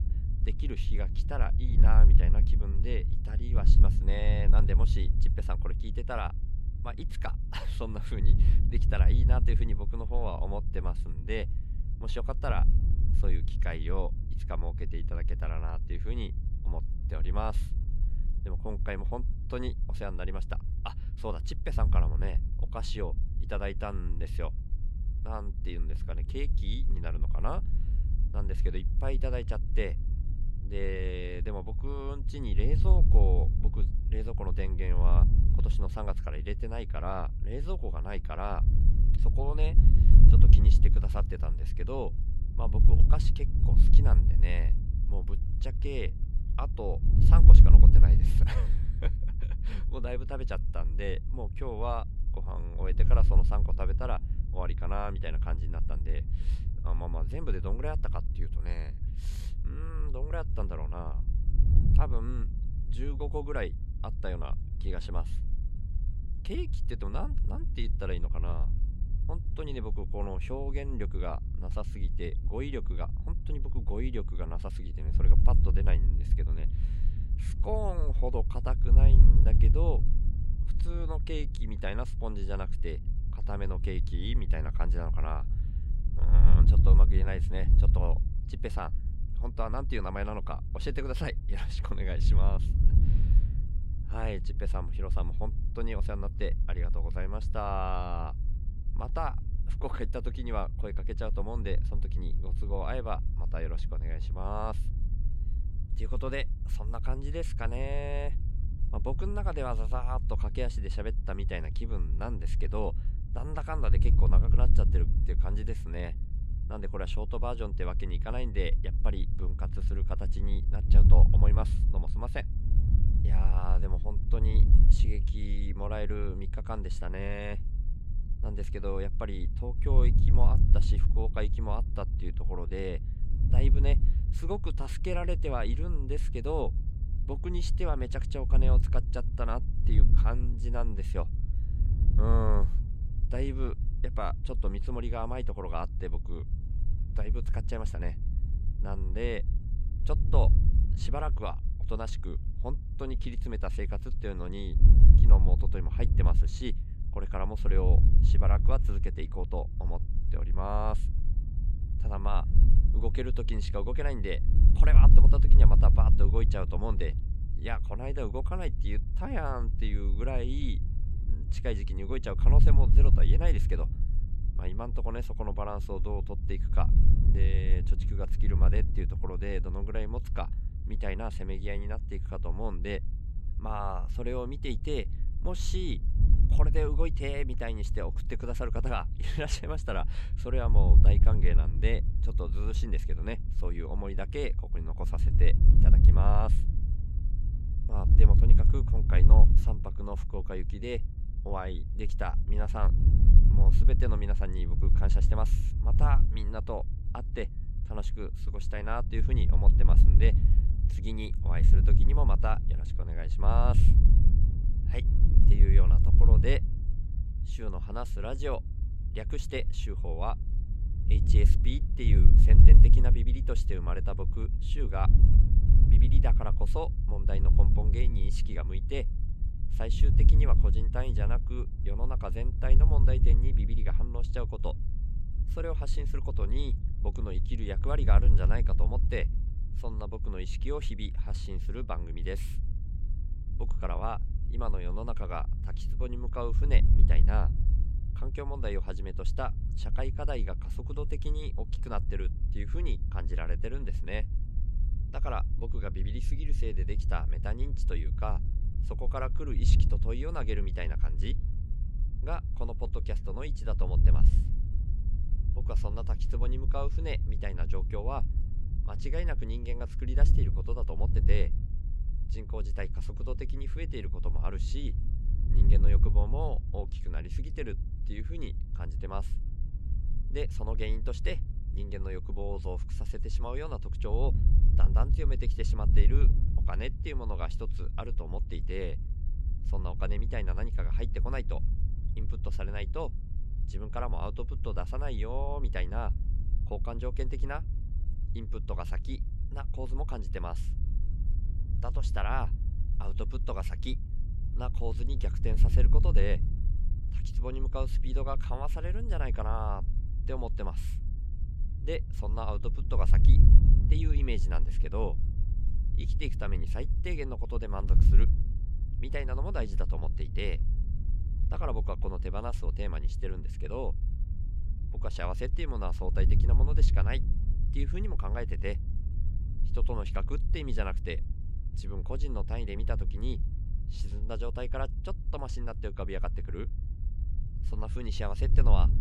、できる日が来たらいいな、みたいな気分でいたりはしますね。なんで、もし、チッペさんこれ聞いてたら、まあ、いつか 、そんな風にできたらいいな、という風に僕の方は思ってますんで、もしよかったら、そういう機会をいつか設けていただけたらなというふうに思っております。でも今回も本当にお世話になりました。あ、そうだ、チッペさんからもね、お菓子をいただいたんですよ。なんて言うんですかね、ケーキになるのかななんですけど、いっぱいいただいちゃって。で、でも僕ん家に冷蔵庫を、僕、冷蔵庫の電源は今年の3月から入れてないから、冷蔵庫がないから、そこをね、ちょっと気にしてくださってたんですけど、まあ僕お菓子結構好きなんでね、もうぶっちゃけ、あと3個しか残ってないです 。もうだいぶ食べちゃったんで、もう今日はご飯を終えてからその3個食べたら終わりかな、みたいな感じになったんで、まあまあ全部でどんぐらいあったかっていうとね、うーん、どんぐらいあったんだろうな。多分、15個ぐらいあったような気がします。ケーキって言ってもなん、なんて言ったらいいのかな。本当にね、僕、この表現力がなさすぎて、語彙力が、本当に僕、語彙力がなさすぎてね、それがパッと出ないんですけどね。スコーンほど硬くないんだけど、普通のケーキみたいなスポンジじゃなくて、硬めのケーキみたいな感じなのかな。うーん、ちょっとうまく言えないですね。ちょっと、チッペさん、本当は何ていう名前なのか教えてください。よろしくお願いします。はい、チッペさんもヒロさんも本当にお世話になってありがとうございました。また、福岡行った時には声かけちゃうと思うんで、その時にご都合合えば、またよろしくお願いします。ということで、そんな感じですかね。まあ、僕の中ではザザーっと駆け足で喋ったみたいな気分なんですけど、なんだかんだで結構長くなっちゃってるっていう感じですね。なんでこれはショートバージョンってわけにいかないんで、やっぱり分割する形になっちゃうと思います。どうもすいません。いやー、でも本当に刺激もらえる3日間でしたね。なんですけど、やっぱり東京行きもあったし、福岡行きもあったっていうところで、だいぶね、すごく助けられてはいるんですけど、僕にしてはめちゃくちゃお金を使っちゃったなっていう感じなんですよ。うん。だいぶ、やっぱちょっと見積もりが甘いところがあって僕、だいぶ使っちゃいましたね。なんで、ちょっとしばらくはおとなしく、本当に切り詰めた生活っていうのに、昨日も一昨日も入ってますし、これからもそれをしばらくは続けていこうと思っております。ただまあ、動けるときにしか動けないんで、これはって思ったときにはまたバーッと動いちゃうと思うんで、いや、この間動かないって言ったやんっていうぐらい近い時期に動いちゃう可能性もゼロとは言えないですけど、まあ今んとこね、そこのバランスをどうとっていくか、で、貯蓄が尽きるまでっていうところでどのぐらい持つか、みたいなせめぎ合いになっていくかと思うんで、まあ、それを見ていて、もし、これで動いてみたいにして送ってくださる方がいらっしゃいましたら、それはもう大歓迎なんで、ちょっとずうずしいんですけどね、そういう思いだけここに残させていただきます。まあでもとにかく今回の三泊の福岡行きでお会いできた皆さん、もうすべての皆さんに僕感謝してます。またみんなと会って楽しく過ごしたいなというふうに思ってますんで、次にお会いするときにもまたよろしくお願いします。っていうようなところで、朱の話すラジオ、略して朱法は、HSP っていう先天的なビビリとして生まれた僕、朱が、ビビリだからこそ問題の根本原因に意識が向いて、最終的には個人単位じゃなく、世の中全体の問題点にビビリが反応しちゃうこと、それを発信することに僕の生きる役割があるんじゃないかと思って、そんな僕の意識を日々発信する番組です。僕からは、今の世の中が滝壺に向かう船みたいな環境問題をはじめとした社会課題が加速度的に大きくなってるっていうふうに感じられてるんですね。だから僕がビビりすぎるせいでできたメタ認知というかそこから来る意識と問いを投げるみたいな感じがこのポッドキャストの位置だと思ってます。僕はそんな滝壺に向かう船みたいな状況は間違いなく人間が作り出していることだと思ってて人口自体加速度的に増えていることもあるし、人間の欲望も大きくなりすぎてるっていうふうに感じてます。で、その原因として人間の欲望を増幅させてしまうような特徴をだんだん強めてきてしまっているお金っていうものが一つあると思っていて、そんなお金みたいな何かが入ってこないと、インプットされないと、自分からもアウトプットを出さないよーみたいな交換条件的なインプットが先な構図も感じてます。だとしたらアウトトプットが先な構図に逆転させることで滝壺に、向かかうスピードが緩和されるんじゃないかないって思ってますでそんなアウトプットが先っていうイメージなんですけど、生きていくために最低限のことで満足するみたいなのも大事だと思っていて、だから僕はこの手放すをテーマにしてるんですけど、僕は幸せっていうものは相対的なものでしかないっていうふうにも考えてて、人との比較って意味じゃなくて、自分個人の単位で見たときに沈んだ状態からちょっとマシになって浮かび上がってくる。そんな風に幸せってのは